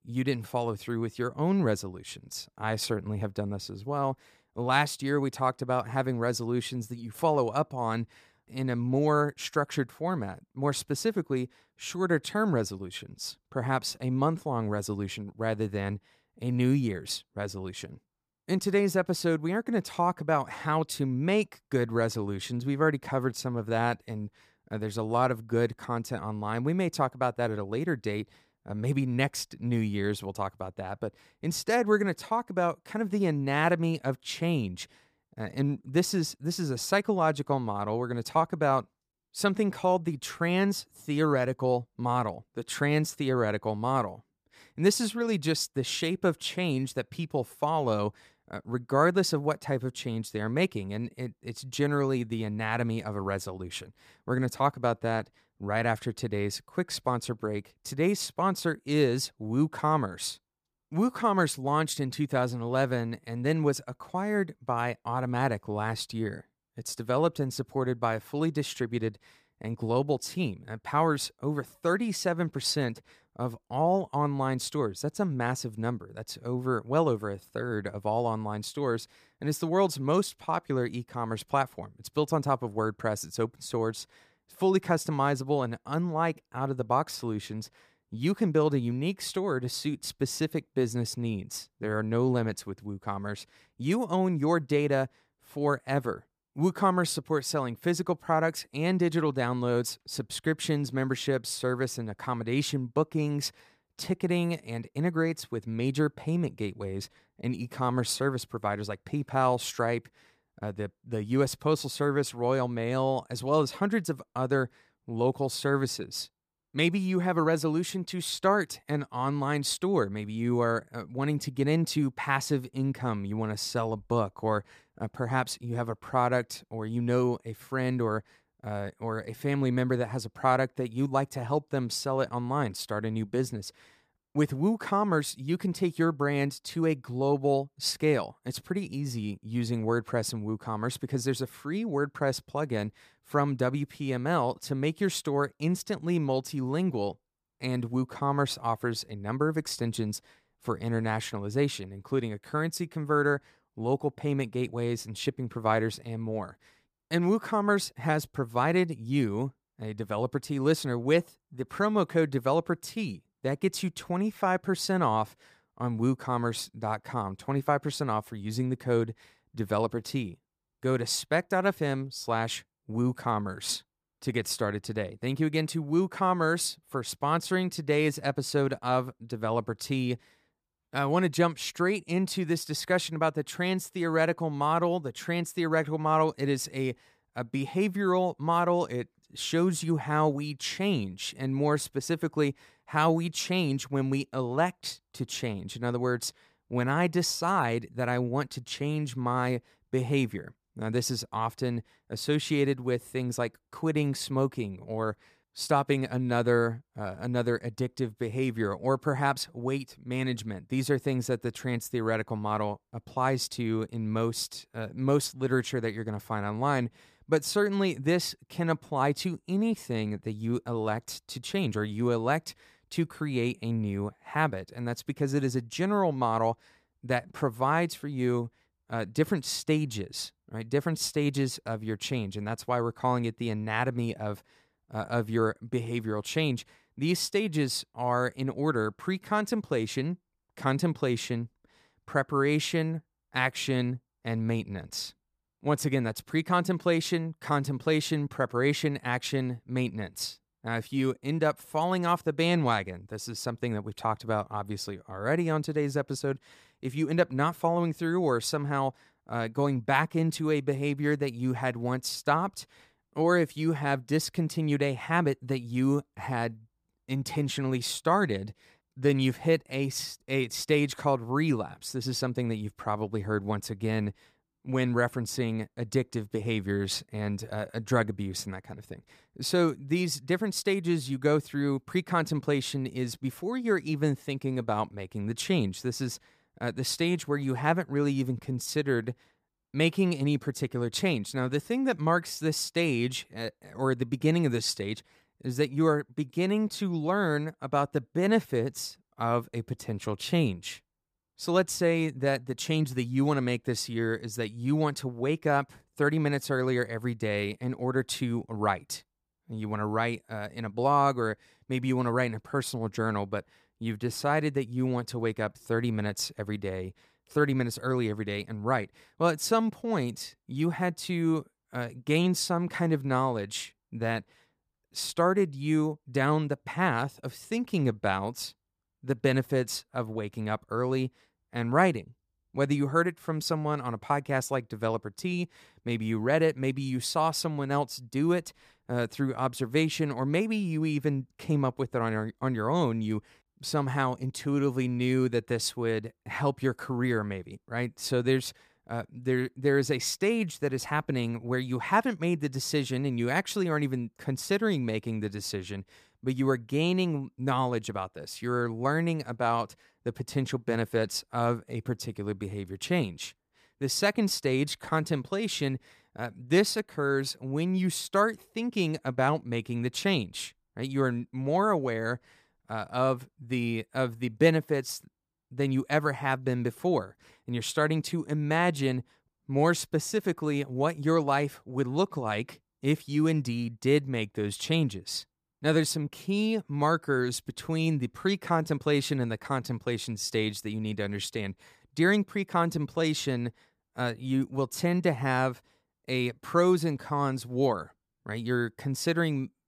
you didn't follow through with your own resolutions. I certainly have done this as well. Last year, we talked about having resolutions that you follow up on in a more structured format, more specifically, shorter term resolutions, perhaps a month long resolution rather than a New Year's resolution. In today's episode, we aren't going to talk about how to make good resolutions. We've already covered some of that, and uh, there's a lot of good content online. We may talk about that at a later date, uh, maybe next New Year's. We'll talk about that. But instead, we're going to talk about kind of the anatomy of change, uh, and this is this is a psychological model. We're going to talk about something called the trans-theoretical model. The trans-theoretical model, and this is really just the shape of change that people follow. Regardless of what type of change they are making. And it, it's generally the anatomy of a resolution. We're going to talk about that right after today's quick sponsor break. Today's sponsor is WooCommerce. WooCommerce launched in 2011 and then was acquired by Automatic last year. It's developed and supported by a fully distributed and global team and powers over 37% of all online stores. That's a massive number. That's over well over a third of all online stores and it's the world's most popular e-commerce platform. It's built on top of WordPress, it's open source, it's fully customizable and unlike out-of-the-box solutions, you can build a unique store to suit specific business needs. There are no limits with WooCommerce. You own your data forever. WooCommerce supports selling physical products and digital downloads, subscriptions, memberships, service and accommodation, bookings, ticketing, and integrates with major payment gateways and e commerce service providers like PayPal, Stripe, uh, the, the U.S. Postal Service, Royal Mail, as well as hundreds of other local services. Maybe you have a resolution to start an online store. Maybe you are uh, wanting to get into passive income. You want to sell a book, or uh, perhaps you have a product, or you know a friend or, uh, or a family member that has a product that you'd like to help them sell it online, start a new business with woocommerce you can take your brand to a global scale it's pretty easy using wordpress and woocommerce because there's a free wordpress plugin from wpml to make your store instantly multilingual and woocommerce offers a number of extensions for internationalization including a currency converter local payment gateways and shipping providers and more and woocommerce has provided you a developer t listener with the promo code developer t that gets you 25% off on WooCommerce.com. 25% off for using the code DeveloperT. Go to spec.fm slash WooCommerce to get started today. Thank you again to WooCommerce for sponsoring today's episode of Developer T. I want to jump straight into this discussion about the trans theoretical model. The trans theoretical model, it is a, a behavioral model. It shows you how we change and more specifically how we change when we elect to change in other words when i decide that i want to change my behavior now this is often associated with things like quitting smoking or stopping another uh, another addictive behavior or perhaps weight management these are things that the trans theoretical model applies to in most uh, most literature that you're going to find online but certainly, this can apply to anything that you elect to change or you elect to create a new habit. And that's because it is a general model that provides for you uh, different stages, right? Different stages of your change. And that's why we're calling it the anatomy of, uh, of your behavioral change. These stages are in order pre contemplation, contemplation, preparation, action, and maintenance. Once again, that's pre contemplation, contemplation, preparation, action, maintenance. Now, if you end up falling off the bandwagon, this is something that we've talked about, obviously, already on today's episode. If you end up not following through or somehow uh, going back into a behavior that you had once stopped, or if you have discontinued a habit that you had intentionally started, then you've hit a, a stage called relapse. This is something that you've probably heard once again. When referencing addictive behaviors and uh, drug abuse and that kind of thing. So, these different stages you go through pre contemplation is before you're even thinking about making the change. This is uh, the stage where you haven't really even considered making any particular change. Now, the thing that marks this stage or the beginning of this stage is that you are beginning to learn about the benefits of a potential change. So let's say that the change that you want to make this year is that you want to wake up 30 minutes earlier every day in order to write. You want to write uh, in a blog, or maybe you want to write in a personal journal, but you've decided that you want to wake up 30 minutes every day, 30 minutes early every day, and write. Well, at some point, you had to uh, gain some kind of knowledge that started you down the path of thinking about the benefits of waking up early and writing whether you heard it from someone on a podcast like developer t maybe you read it maybe you saw someone else do it uh, through observation or maybe you even came up with it on your on your own you somehow intuitively knew that this would help your career maybe right so there's uh, there, there is a stage that is happening where you haven't made the decision, and you actually aren't even considering making the decision. But you are gaining knowledge about this. You are learning about the potential benefits of a particular behavior change. The second stage, contemplation. Uh, this occurs when you start thinking about making the change. Right? You are more aware uh, of the of the benefits. Than you ever have been before. And you're starting to imagine more specifically what your life would look like if you indeed did make those changes. Now, there's some key markers between the pre contemplation and the contemplation stage that you need to understand. During pre contemplation, uh, you will tend to have a pros and cons war, right? You're considering